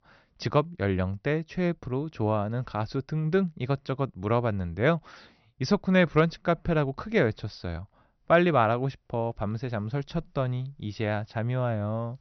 직업 연령대, 최애 프로, 좋아하는 가수 등등 이것저것 물어봤는데요. 이석훈의 브런치 카페라고 크게 외쳤어요. 빨리 말하고 싶어. 밤새 잠 설쳤더니 이제야 잠이 와요.